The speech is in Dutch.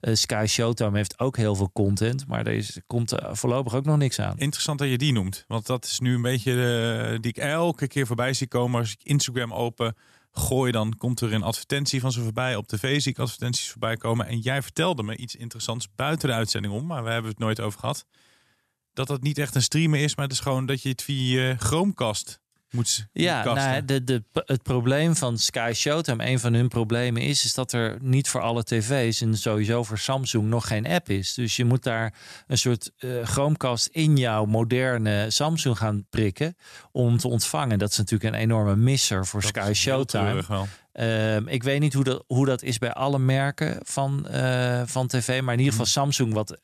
Uh, Sky Showtime heeft ook heel veel content, maar deze komt uh, voorlopig ook nog niks aan. Interessant dat je die noemt, want dat is nu een beetje de, die ik elke keer voorbij zie komen als ik Instagram open. Gooi dan, komt er een advertentie van ze voorbij op tv. Zie ik advertenties voorbij komen. En jij vertelde me iets interessants buiten de uitzending om. Maar we hebben het nooit over gehad: dat dat niet echt een streamer is. Maar het is gewoon dat je het via je Chromecast... Ze, ja, nou, de, de, de, het probleem van Sky Showtime, een van hun problemen is, is dat er niet voor alle tv's en sowieso voor Samsung nog geen app is. Dus je moet daar een soort uh, Chromecast in jouw moderne Samsung gaan prikken om te ontvangen. Dat is natuurlijk een enorme misser voor dat Sky is Showtime. Ja, wel. Terug wel. Um, ik weet niet hoe, de, hoe dat is bij alle merken van, uh, van tv, maar in mm. ieder geval Samsung, wat uh,